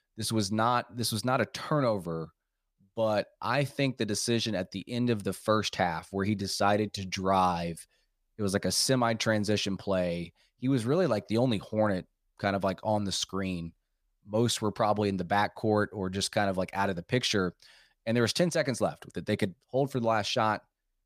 this was not this was not a turnover, but I think the decision at the end of the first half where he decided to drive, it was like a semi transition play. He was really like the only hornet kind of like on the screen. Most were probably in the backcourt or just kind of like out of the picture and there was 10 seconds left that they could hold for the last shot